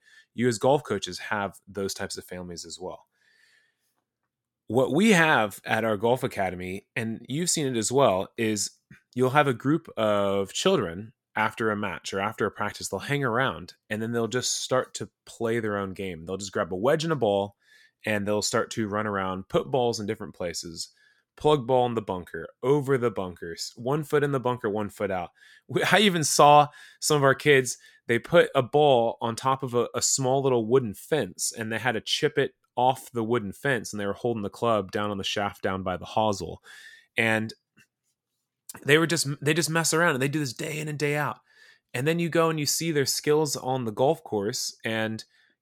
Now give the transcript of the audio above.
you, as golf coaches, have those types of families as well. What we have at our Golf Academy, and you've seen it as well, is you'll have a group of children after a match or after a practice, they'll hang around and then they'll just start to play their own game. They'll just grab a wedge and a ball and they'll start to run around put balls in different places plug ball in the bunker over the bunkers one foot in the bunker one foot out i even saw some of our kids they put a ball on top of a, a small little wooden fence and they had to chip it off the wooden fence and they were holding the club down on the shaft down by the hosel and they were just they just mess around and they do this day in and day out and then you go and you see their skills on the golf course and